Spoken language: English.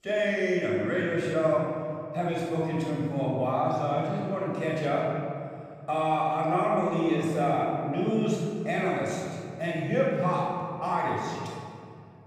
on the radio show. Haven't spoken to him for a while, so I just want to catch up. Uh, Anomaly is a news analyst and hip hop artist.